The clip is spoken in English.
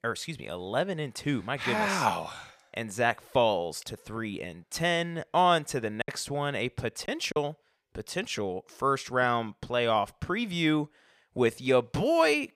or excuse me, 11 and 2. My goodness. How? And Zach falls to 3 and 10. On to the next one. A potential, potential first round playoff preview with your boy